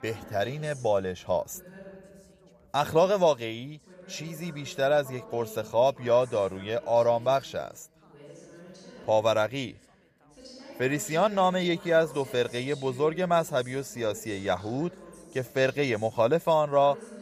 بهترین بالش هاست اخلاق واقعی چیزی بیشتر از یک قرص خواب یا داروی آرامبخش است پاورقی فریسیان نام یکی از دو فرقه بزرگ مذهبی و سیاسی یهود که فرقه مخالف آن را